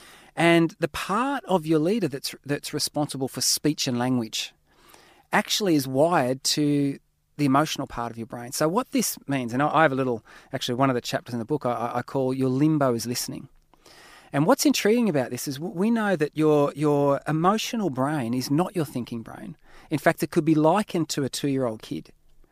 And the part of your leader that's, that's responsible for speech and language actually is wired to. The emotional part of your brain. So what this means, and I have a little actually, one of the chapters in the book I, I call "Your Limbo is Listening." And what's intriguing about this is we know that your your emotional brain is not your thinking brain. In fact, it could be likened to a two-year-old kid.